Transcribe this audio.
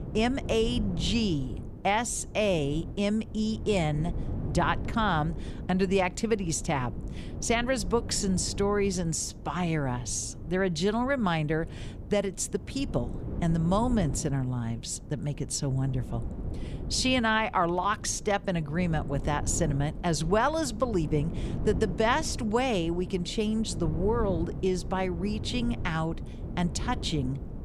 M A G S A M E N.com under the activities tab. Sandra's books and stories inspire us. They're a gentle reminder that it's the people and the moments in our lives that make it so wonderful. She and I are lockstep in agreement with that sentiment, as well as believing that the best way we can change the world is by reaching out and touching